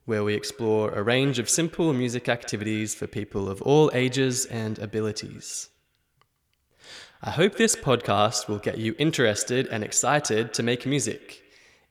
where we explore a range of simple music activities for people of all ages and abilities. I hope this podcast will get you interested and excited to make music.